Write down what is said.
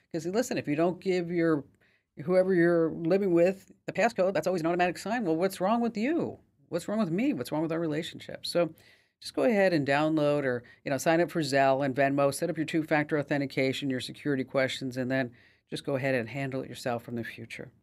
they, listen if you don't give your Whoever you're living with, the passcode that's always an automatic sign. Well, what's wrong with you? What's wrong with me? What's wrong with our relationship? So, just go ahead and download or you know sign up for Zelle and Venmo, set up your two-factor authentication, your security questions, and then just go ahead and handle it yourself from the future.